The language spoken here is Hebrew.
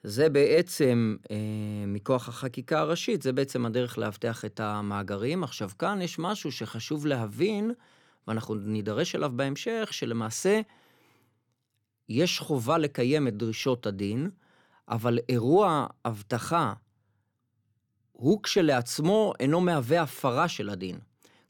זה בעצם, מכוח החקיקה הראשית, זה בעצם הדרך לאבטח את המאגרים. עכשיו, כאן יש משהו שחשוב להבין, ואנחנו נידרש אליו בהמשך, שלמעשה יש חובה לקיים את דרישות הדין, אבל אירוע אבטחה הוא כשלעצמו אינו מהווה הפרה של הדין.